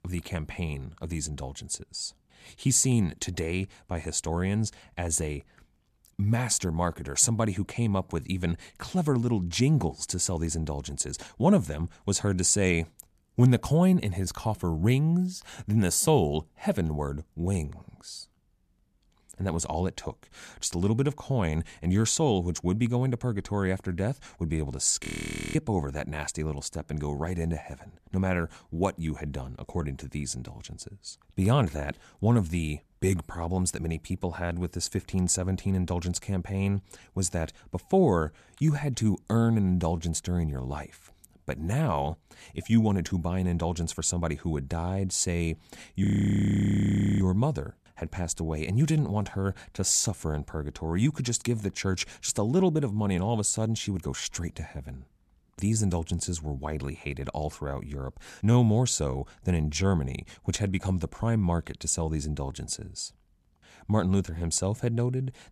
of the campaign of these indulgences. He's seen today by historians as a master marketer, somebody who came up with even clever little jingles to sell these indulgences. One of them was heard to say When the coin in his coffer rings, then the soul heavenward wings. And that was all it took. Just a little bit of coin, and your soul, which would be going to purgatory after death, would be able to skip over that nasty little step and go right into heaven, no matter what you had done according to these indulgences. Beyond that, one of the big problems that many people had with this 1517 indulgence campaign was that before, you had to earn an indulgence during your life. But now, if you wanted to buy an indulgence for somebody who had died, say your mother, had passed away, and you didn't want her to suffer in purgatory. You could just give the church just a little bit of money, and all of a sudden she would go straight to heaven. These indulgences were widely hated all throughout Europe, no more so than in Germany, which had become the prime market to sell these indulgences. Martin Luther himself had noted